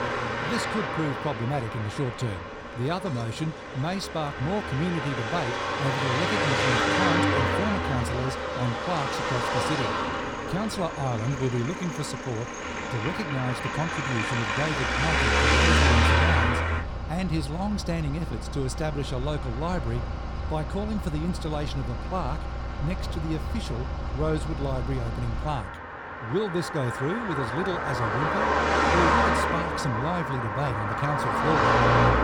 This could prove problematic in the short term. The other motion may spark more community debate over the recognition of current and former councillors on plaques across the city. Councillor Ireland will be looking for support to recognise the contribution of David Palkey to Rosewood and surrounds and his long-standing efforts to establish a local library by calling for the installation of a plaque next to the official Rosewood Library opening plaque. Will this go through with as little as a whimper or will it spark some lively debate on the council floor?